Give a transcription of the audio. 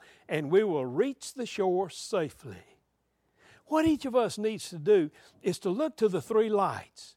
and we will reach the shore safely. What each of us needs to do is to look to the three lights